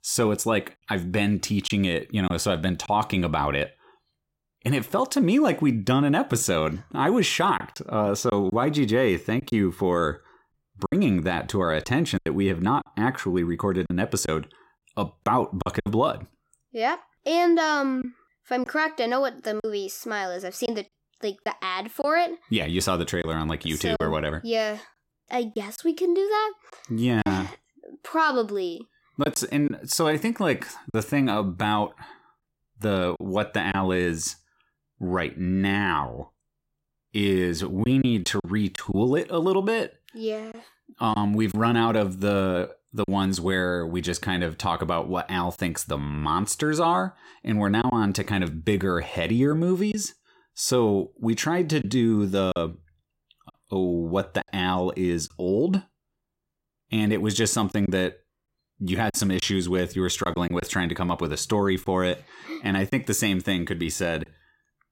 So it's like I've been teaching it, you know, so I've been talking about it. And it felt to me like we'd done an episode. I was shocked. Uh, so YGJ, thank you for bringing that to our attention. That we have not actually recorded an episode about Bucket of Blood. Yep. Yeah. And um, if I'm correct, I know what the movie Smile is. I've seen the like the ad for it. Yeah, you saw the trailer on like YouTube so, or whatever. Yeah, I guess we can do that. Yeah. Uh, probably. Let's. And so I think like the thing about the what the Al is right now is we need to retool it a little bit yeah um we've run out of the the ones where we just kind of talk about what al thinks the monsters are and we're now on to kind of bigger headier movies so we tried to do the oh what the al is old and it was just something that you had some issues with you were struggling with trying to come up with a story for it and i think the same thing could be said